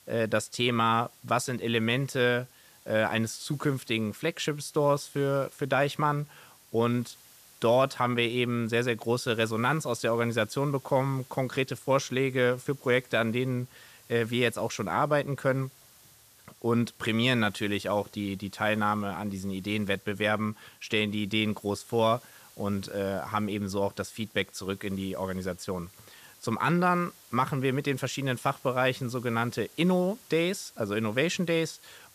das Thema, was sind Elemente, eines zukünftigen Flagship Stores für, für Deichmann. Und dort haben wir eben sehr, sehr große Resonanz aus der Organisation bekommen, konkrete Vorschläge für Projekte, an denen wir jetzt auch schon arbeiten können und prämieren natürlich auch die, die Teilnahme an diesen Ideenwettbewerben, stellen die Ideen groß vor und äh, haben ebenso auch das Feedback zurück in die Organisation. Zum anderen machen wir mit den verschiedenen Fachbereichen sogenannte Inno Days, also Innovation Days,